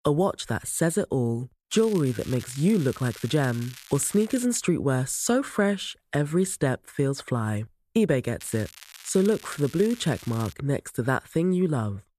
a watch that says it all, jewelry that makes you look like the gem, or sneakers and streetwear so fresh every step feels fly. eBay gets it. So look for the blue check mark next to that thing you love.